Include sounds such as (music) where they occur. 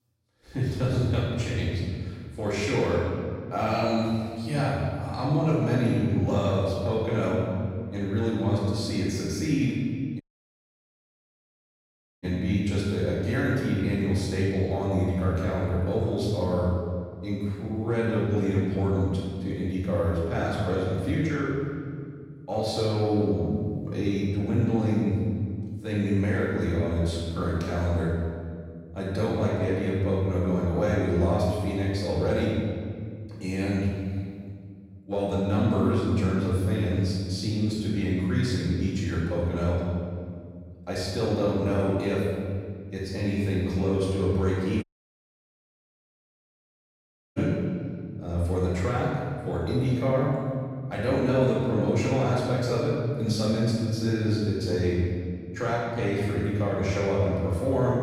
It doesn't (laughs) help, James. For sure. Um yeah, I'm one of many who loves Pocono and really wants to see it succeed and be just a, a guaranteed annual staple on the IndyCar calendar. Ovals are incredibly important to IndyCar's past, present, future. Also a dwindling thing numerically on its current calendar. I don't like the idea of Pocono going away. We lost Phoenix already and while the numbers in terms of fans seems to be increasing each year at Pocono, I still don't know if it's anything close to a break-even uh, for the track, for IndyCar. I don't know the promotional aspects of it. In some instances, it's a track pays for IndyCar to show up and perform.